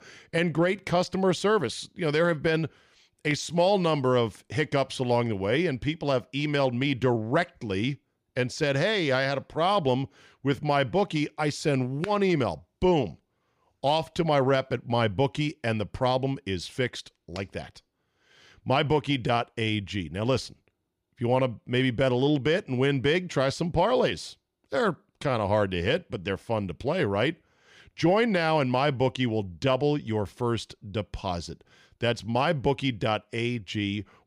and great customer service. You know, there have been a small number of hiccups along the way, and people have emailed me directly and said, Hey, I had a problem with my bookie. I send one email, boom, off to my rep at my bookie, and the problem is fixed like that. MyBookie.ag. Now listen, if you want to maybe bet a little bit and win big, try some parlays. They're kind of hard to hit, but they're fun to play, right? Join now, and MyBookie will double your first deposit. That's mybookie.ag,